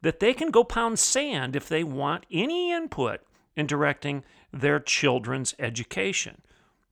that they can go pound sand if they want any input. In directing their children's education.